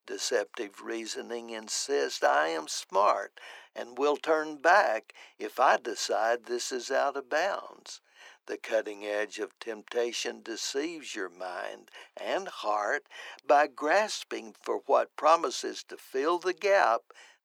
Deceptive reasoning insists I am smart and will turn back if I decide this is out of bounds. The cutting edge of temptation deceives your mind and heart by grasping for what promises to fill the gap